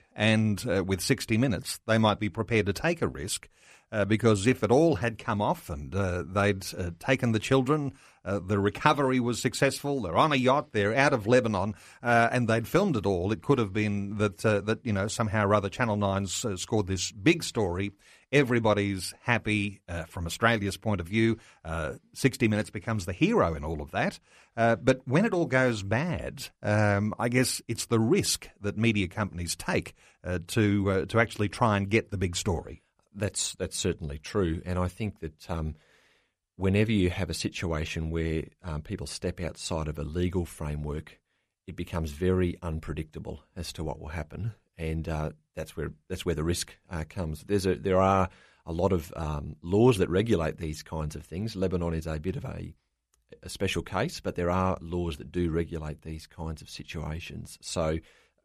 and uh, with 60 Minutes, they might be prepared to take a risk because if it all had come off and uh, they'd uh, taken the children, uh, the recovery was successful, they're on a yacht, they're out of lebanon, uh, and they'd filmed it all, it could have been that, uh, that you know somehow or other channel 9 uh, scored this big story. everybody's happy uh, from australia's point of view. Uh, 60 minutes becomes the hero in all of that. Uh, but when it all goes bad, um, i guess it's the risk that media companies take uh, to, uh, to actually try and get the big story. That's that's certainly true, and I think that um, whenever you have a situation where um, people step outside of a legal framework, it becomes very unpredictable as to what will happen, and uh, that's where that's where the risk uh, comes. There's a, there are a lot of um, laws that regulate these kinds of things. Lebanon is a bit of a, a special case, but there are laws that do regulate these kinds of situations. So.